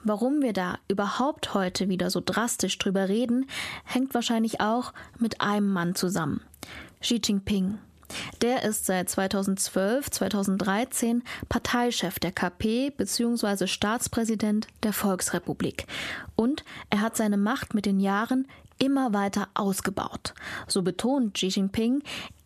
Warum wir da überhaupt heute wieder so drastisch drüber reden, hängt wahrscheinlich auch. Mit einem Mann zusammen. Xi Jinping. Der ist seit 2012, 2013 Parteichef der KP bzw. Staatspräsident der Volksrepublik. Und er hat seine Macht mit den Jahren immer weiter ausgebaut. So betont Xi Jinping